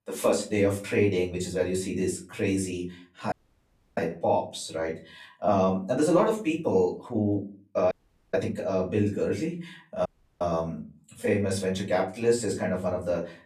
the first day of trading, which is where you see these crazy high pops, right? Um, and there's a lot of people who, uh, I think uh, Bill Gurley, um, famous venture capitalist, is kind of one of the